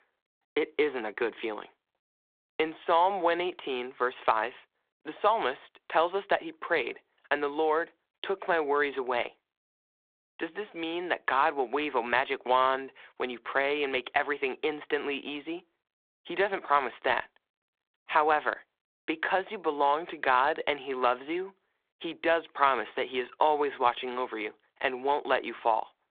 It isn't a good feeling. In Psalm 118, verse 5, the psalmist tells us that he prayed, and the Lord took my worries away. Does this mean that God will wave a magic wand when you pray and make everything instantly easy? He doesn't promise that. However, because you belong to God and he loves you, he does promise that he is always watching over you and won't let you fall.